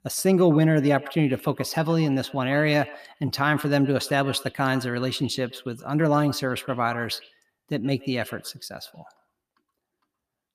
a single winner the opportunity to focus heavily in this one area and time for them to establish the kinds of relationships with underlying service providers that make the effort successful.